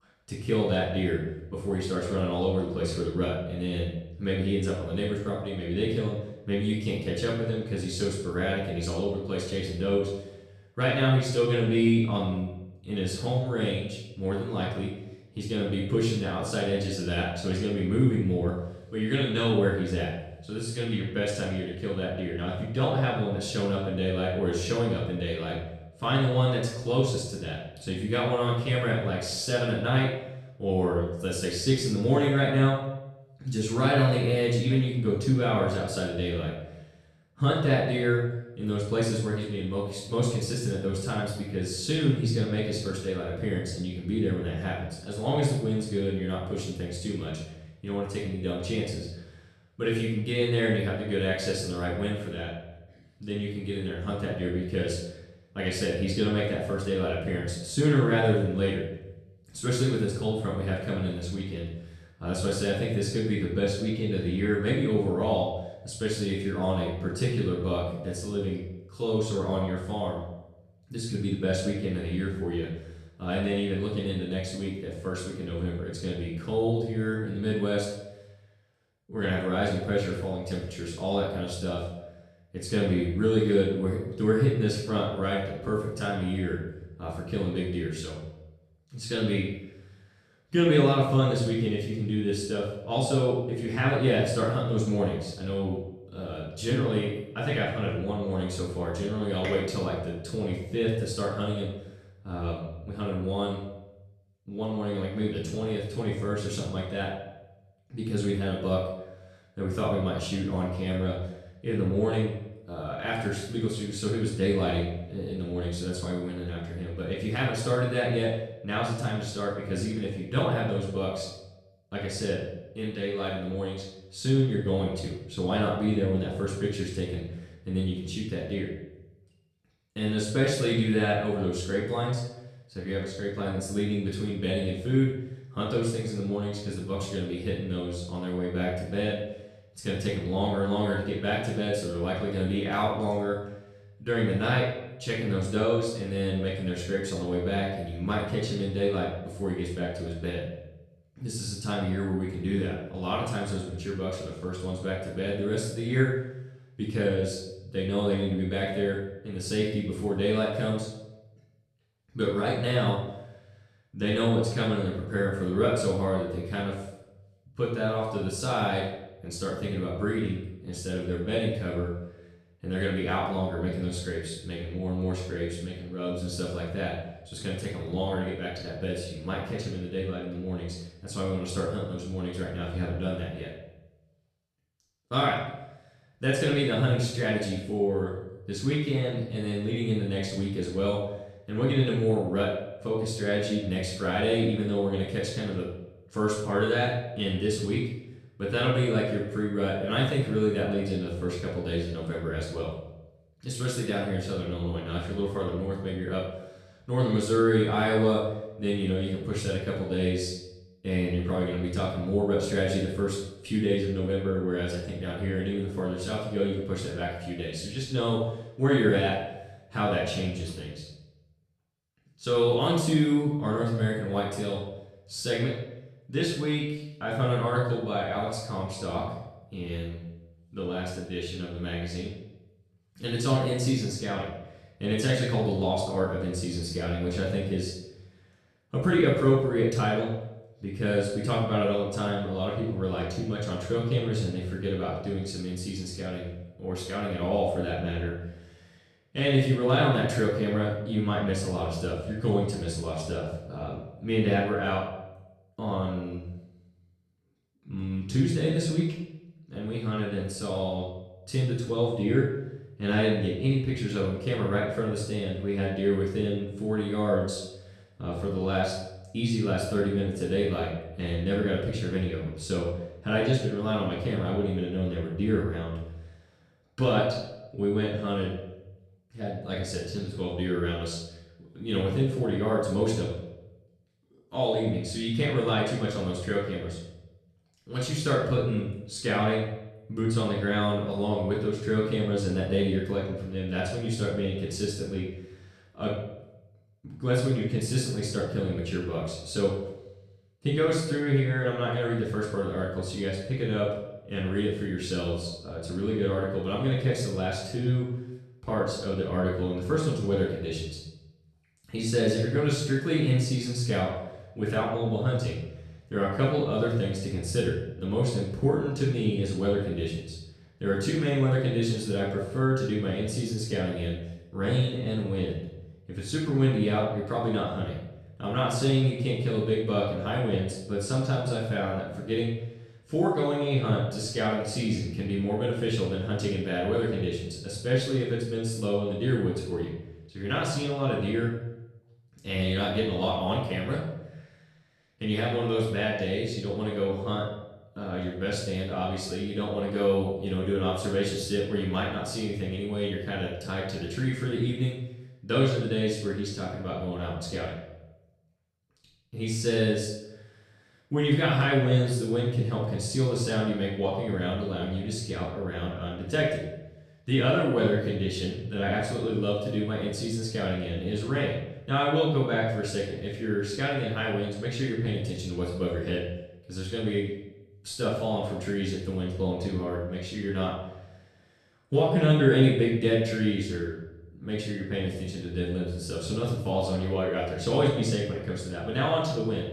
to kill that deer before he starts running all over the place for the rut and then Maybe he ends up on the neighbor's property, maybe they kill him. Maybe you can't catch up with him because he's so sporadic and he's all over the place chasing doe's. Right now he's still gonna be on in his home range, more than likely. He's gonna be pushing the outside edges of that. So he's gonna be moving more, but you're gonna know where he's at. So this is gonna be your best time of year to kill that deer. Now, if you don't have one that's shown up in daylight or is showing up in daylight, find the one that's closest to that. So if you got one on camera at like seven at night or let's say six in the morning right now, just right on the edge, even you can go two hours outside of daylight. Hunt that deer in those places where he's being mo- most consistent at those times because soon he's going to make his first daylight appearance and you can be there when that happens. As long as the wind's good and you're not pushing things too much, you don't want to take any dumb chances. But if you can get in there and you have the good access and the right wind for that, then you can get in there and hunt that deer because, like I said, he's going to make that first daylight appearance sooner rather than later, especially with this cold front we have coming in this weekend. Uh, thats why I say I think this could be the best weekend of the year maybe overall especially if you're on a particular buck that's living close or on your farm this could be the best weekend of the year for you uh, and then even looking into next week that first week in November it's gonna be cold here in the midwest we're gonna have rising pressure falling temperatures all that kind of stuff it's gonna be really good we're we're hitting this front right at the perfect time of year uh, for killing big deer so it's gonna be gonna be a lot of fun this weekend if you can do this stuff also if you haven't yet start hunting those mornings I know uh generally I think I've hunted one morning so far generally I'll wait till like the 25th to start hunting him um, we hunted one one morning like maybe the 20th 21st or something like that because we'd had a buck that we thought we might shoot on camera in the morning uh, after legal students, so he was daylighting in the morning, so that's why we went in after him. But if you haven't started that yet, now's the time to start because even if you don't have those bucks, like I said, in daylight in the mornings, soon you're going to. So why not be there when that first picture's taken and then you can shoot that deer? And especially do that over those scrape lines. So if you have a scrape line that's leading between bedding and food, hunt those things in the mornings because the bucks are going to be hitting those on their way back to bed. It's going to take them longer and longer to get back to bed. So they're likely going to be out longer during the night, checking those does and then making their scrapes on the way back. And you might catch him in daylight before he gets back to his bed. This is the time of year where we can do that. A lot of times, those mature bucks are the first ones back to bed the rest of the year because they know they need to be back there in the safety before daylight comes. But right now, they know what's coming and they're preparing for the rut so hard that they kind of put that off to the side. And start thinking about breeding instead of their bedding cover, and they're going to be out longer, making those scrapes, making more and more scrapes, making rubs and stuff like that. So it's going to take them longer to get back to that bed. So you might catch them in the daylight in the mornings. That's why we want to start hunting those mornings right now if you haven't done that yet. All right, that's going to be the hunting strategy for this weekend and then leading into next week as well. And we'll get into more rut focus strategy next Friday, even though we're going to catch kind of the first part of that in this week. But that'll be like your pre rut. And I think really that leads into the first couple of days of November as well. Especially down here in Southern Illinois. Now, if you're a little farther north, maybe you're up northern Missouri, Iowa, then you know you can push that a couple days and you're probably gonna be talking more rut strategy the first few days of November, whereas I think down here and even the farther south you go, you can push that back a few days. So just know where you're at, how that changes things. So on to our North American whitetail segment. This week, I found an article by Alex Comstock in the last edition of the magazine, and it's on in season scouting. And it's actually called The Lost Art of In Season Scouting, which I think is a pretty appropriate title because we talk about it all the time. A lot of people rely too much on trail cameras and they forget about doing some in season scouting or scouting at all, for that matter. And if you rely on that trail camera, you might miss a lot of stuff. You're going to miss a lot of stuff. Uh, me and Dad were out on um, Tuesday this week and we hunted and saw 10 to 12 deer and I didn't get any pictures of them camera right in front of the stand we had deer within 40 yards uh, for the last easy last 30 minutes of daylight and never got a picture of any of them so had I just been relying on my camera I wouldn't even have known there were deer around but we went hunted had like I said 10 to 12 deer around us you know within 40 yards most of them all evening, so you can't rely too much on those trail cameras. Once you start putting scouting boots on the ground, along with those trail cameras and that data you're collecting from them, that's when you start being consistently. Uh, that's when you consistently start killing mature bucks. So he goes through here, and I'm not going to read the first part of the article. So you guys pick it up and read it for yourselves. Uh, it's a really good article, but I'm going to catch the last two parts of the article. And the first one's weather conditions. He says if you're going to strictly in season scout without mobile hunting, there are a couple other things to consider. The most important to me is weather conditions. There are two main weather conditions that I prefer to do my in-season scouting in: rain and wind. If it's super windy out, you're probably not hunting. Now, I'm not saying you can't kill a big buck in high winds, but sometimes I found that forgetting foregoing a hunt to scout in season can be more beneficial than hunting in bad weather conditions, especially if it's been slow in the deer woods for you. So if you're not seeing a lot of deer and you're not getting a lot on camera, and you have one of those bad days you don't want to go hunt uh, your best stand obviously you don't want to go you know do an observation sit where you might not see anything anyway and you're kind of tied to the tree for the evening those are the days where he's talking about going out and scouting he says when you've got high winds the wind can help conceal the sound you make walking around allowing you to scout around undetected the other weather condition that i absolutely love to do my in-season scouting in is rain now i will go back for a second if you're scouting in high winds make sure you're paying attention to what's above your head because there's going to be stuff falling from trees if the winds blowing too hard make sure you're not walking under any big dead trees or make sure you're paying attention to dead limbs and stuff so nothing falls on you while you're out there so always be safe when it comes to that but now on to the wind